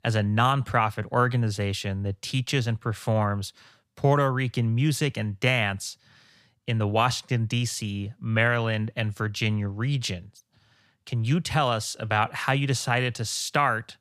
as a nonprofit organization that teaches and performs Puerto Rican music and dance in the Washington, D.C., Maryland, and Virginia regions. Can you tell us about how you decided to start